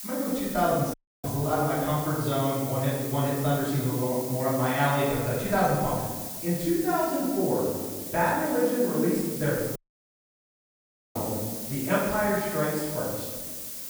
I'm gonna go 2000s It's a little out of my comfort zone. One hit, one hit thunder seems a little bit more up my alley, but uh, 2000s punk. In 2004, Bad Religion released their album, The Empire Strikes First.